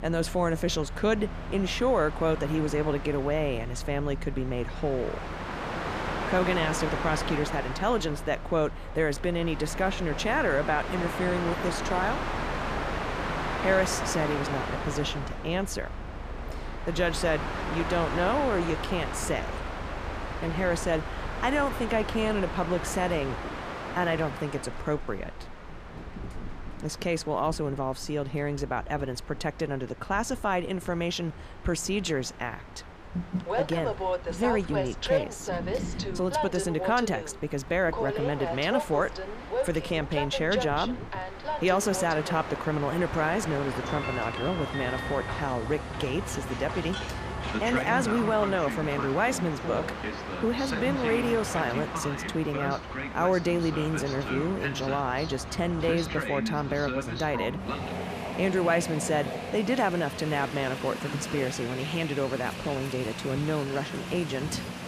and those foreign officials could ensure quote that he was able to get away and his family could be made whole cogan asked if the prosecutors had intelligence that quote there has been any discussion or chatter about interfering with this trial harris said he was not in a position to answer the judge said you don't know or you can't say and harris said i don't think i can in a public setting and i don't think it's appropriate this case will also involve sealed hearings about evidence protected under the classified information procedures act again very unique case so let's put this into context because Barrick recommended Manafort for the campaign chair job. He also sat atop the criminal enterprise known as the Trump Inaugural with Manafort pal Rick Gates as the deputy. And as we well know from Andrew Weissman's book, who has been radio silent since tweeting out our Daily Beans interview in July, just 10 days before Tom Barrick was indicted, Andrew Weissman said they did have enough to nab Manafort for conspiracy when he handed over that polling data to a known Russian agent.